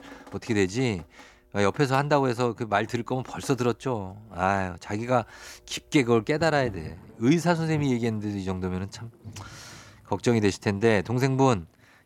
어떻게 되지? 옆에서 한다고 해서 그말 들을 거면 벌써 들었죠. 아유, 자기가 깊게 그걸 깨달아야 돼. 의사 선생님이 얘기했는데 이정도면참 걱정이 되실 텐데 동생분.